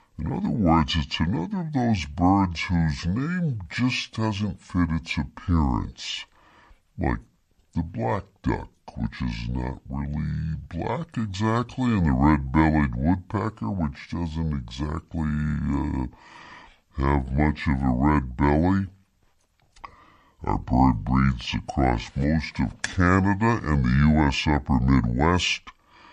In other words it's another of those birds whose name just doesn't fit its appearance like the black duck which is not really black exactly and the red-bellied woodpecker which doesn't exactly uh, have much of a red belly Our bird breeds across most of Canada and the US upper Midwest